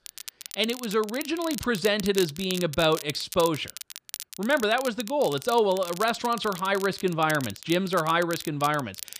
And it was originally presented as being about exposure. Remember, that was the goal. It's, oh, well, restaurants are high risk environments. Gyms are high risk environments.